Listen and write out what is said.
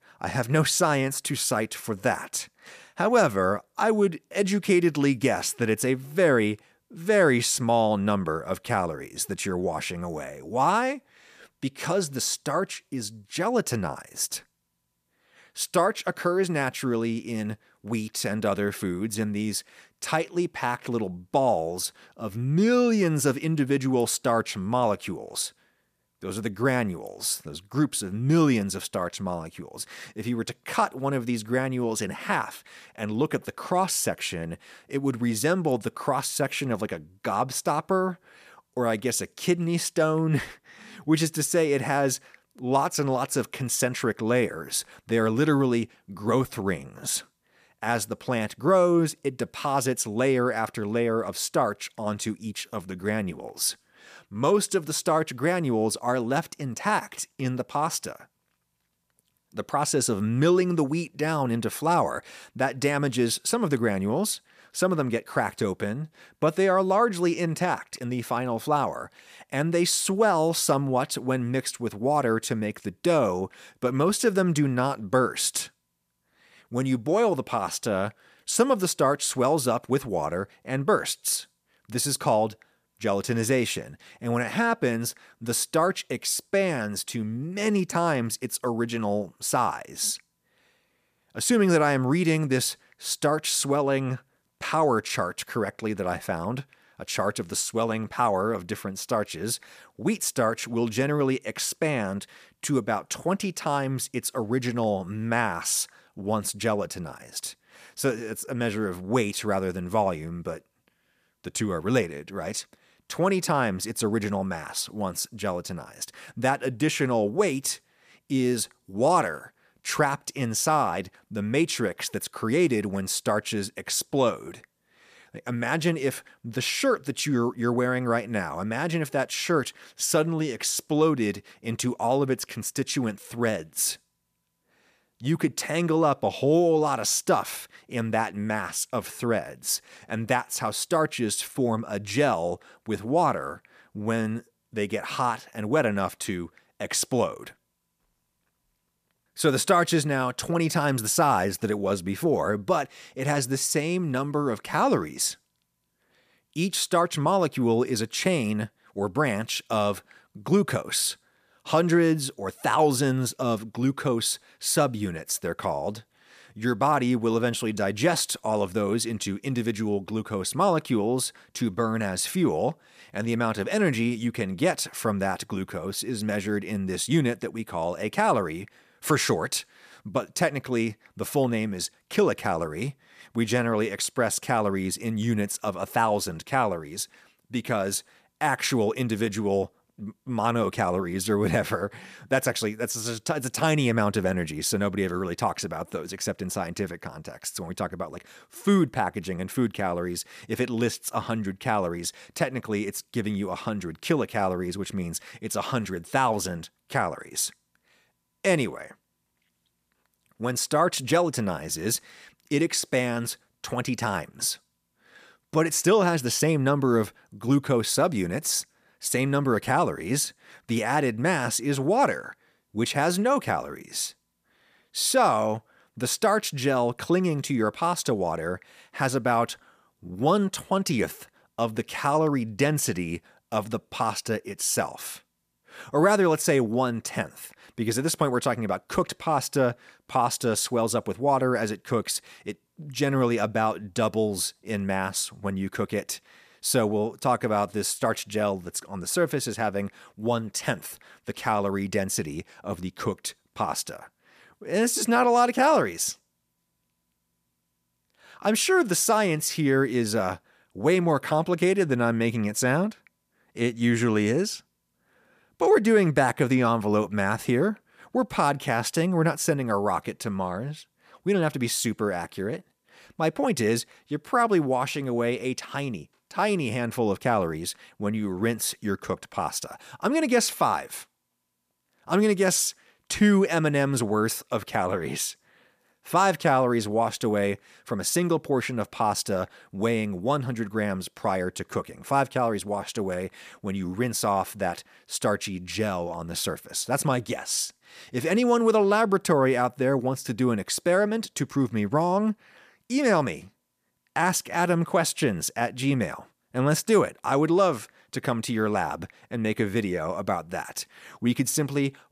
I have no science to cite for that. However, I would educatedly guess that it's a very, very small number of calories that you're washing away. Why? Because the starch is gelatinized. Starch occurs naturally in wheat and other foods in these tightly packed little balls of millions of individual starch molecules. Those are the granules, those groups of millions of starch molecules. If you were to cut one of these granules in half and look at the cross section, it would resemble the cross section of like a gobstopper or I guess a kidney stone, which is to say it has lots and lots of concentric layers. They are literally growth rings. As the plant grows, it deposits layer after layer of starch onto each of the granules. Most of the starch granules are left intact in the pasta. The process of milling the wheat down into flour that damages some of the granules, some of them get cracked open, but they are largely intact in the final flour and they swell somewhat when mixed with water to make the dough, but most of them do not burst. When you boil the pasta, some of the starch swells up with water and bursts. This is called Gelatinization. And when it happens, the starch expands to many times its original size. Assuming that I am reading this starch swelling power chart correctly that I found, a chart of the swelling power of different starches, wheat starch will generally expand to about 20 times its original mass once gelatinized. So it's a measure of weight rather than volume, but the two are related, right? 20 times its original mass once gelatinized. That additional weight is water trapped inside the matrix that's created when starches explode. Imagine if the shirt that you're, you're wearing right now, imagine if that shirt suddenly exploded into all of its constituent threads. You could tangle up a whole lot of stuff in that mass of threads. And that's how starches form a gel with water when they get hot and wet enough to explode. So the starch is now 20 times the size that it was before, but it has the same number of calories. Each starch molecule is a chain or branch of glucose. Hundreds or thousands of glucose subunits, they're called. Your body will eventually digest all of those into individual glucose molecules to burn as fuel, and the amount of energy you can get from that glucose is measured in this unit that we call a calorie for short, but technically the full name is kilocalorie. We generally express calories in units of a thousand calories because actual individual monocalories or whatever. that's actually that's a, it's a tiny amount of energy, so nobody ever really talks about those except in scientific contexts. So when we talk about like food packaging and food calories, if it lists hundred calories, technically it's giving you a hundred kilocalories, which means it's a hundred thousand calories. Anyway, when starch gelatinizes, it expands 20 times. But it still has the same number of glucose subunits same number of calories the added mass is water which has no calories so the starch gel clinging to your pasta water has about 1/20th of the calorie density of the pasta itself or rather let's say 1/10th because at this point we're talking about cooked pasta pasta swells up with water as it cooks it generally about doubles in mass when you cook it so, we'll talk about this starch gel that's on the surface as having one tenth the calorie density of the cooked pasta. And it's just not a lot of calories. I'm sure the science here is uh, way more complicated than I'm making it sound. It usually is. But we're doing back of the envelope math here. We're podcasting, we're not sending a rocket to Mars. We don't have to be super accurate. My point is, you're probably washing away a tiny tiny handful of calories when you rinse your cooked pasta i'm gonna guess five i'm gonna guess two m&ms worth of calories five calories washed away from a single portion of pasta weighing 100 grams prior to cooking five calories washed away when you rinse off that starchy gel on the surface that's my guess if anyone with a laboratory out there wants to do an experiment to prove me wrong email me ask adam questions at gmail. And let's do it. I would love to come to your lab and make a video about that. We could simply